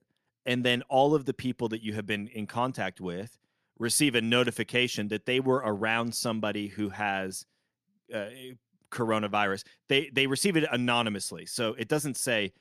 and then all of the people that you have been in contact with receive a notification that they were around somebody who has uh, coronavirus. they They receive it anonymously. So it doesn't say